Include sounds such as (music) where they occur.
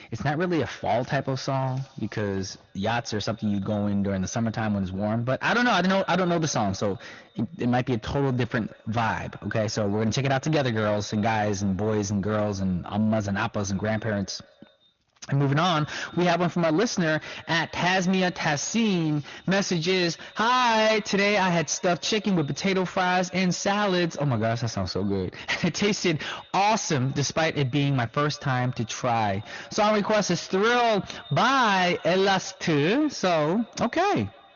it's not really a fall type of song because yachts are something you'd go in during the summertime when it's warm. But I don't know. I don't know. I don't know the song, so it, it might be a total different vibe. Okay, so we're gonna check it out together, girls and guys and boys and girls and aunts and appas and grandparents. And moving on, we have one from our listener at Tasmia Tassin. Message is Hi, today I had stuffed chicken with potato fries and salads. Oh my gosh, that sounds so good. (laughs) it tasted awesome despite it being my first time to try. Song request is "Thrill" by Elastir. So, okay.